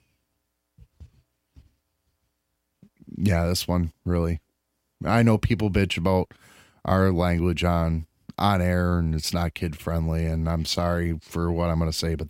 Yeah, this one really. I know people bitch about our language on on air and it's not kid friendly and I'm sorry for what I'm going to say